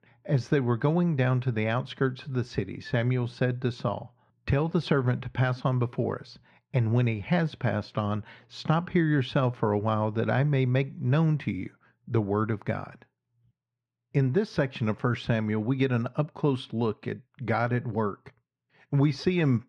As they were going down to the outskirts of the city, Samuel said to Saul, Tell the servant to pass on before us, and when he has passed on, stop here yourself for a while that I may make known to you the word of God. In this section of first Samuel, we get an up close look at God at work. We see him